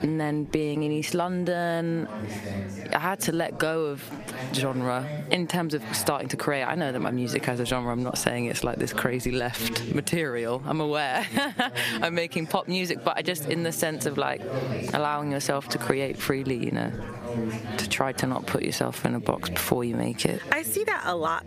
and then being in East London, I had to let go of genre in terms of starting to create. I know that my music has a genre. I'm not saying it's like this crazy left material. I'm aware. I'm making pop music, but I just in the sense of like allowing yourself to create freely, you know to try to not put yourself in a box before you make it. I see that a lot